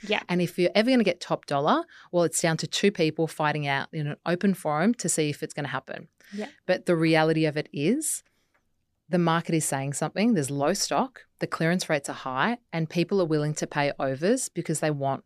Yeah. And if you're ever going to get top dollar, well, it's down to two people fighting out in an open forum to see if it's going to happen. Yeah. But the reality of it is the market is saying something. There's low stock, the clearance rates are high, and people are willing to pay overs because they want